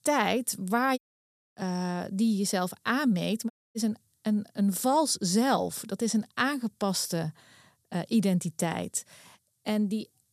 waar uh, die jezelf aanmeet. Maar is een, een, een vals zelf, dat is een aangepaste uh, identiteit. En die